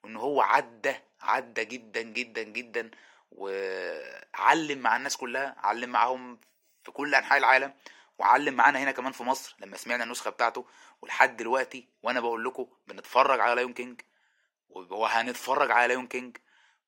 وان هو عدى عدى جدا جدا جدا وعلم مع الناس كلها علم معاهم في كل انحاء العالم وعلم معانا هنا كمان في مصر لما سمعنا النسخه بتاعته ولحد دلوقتي وانا بقول لكم بنتفرج على ليون كينج وهنتفرج على ليون كينج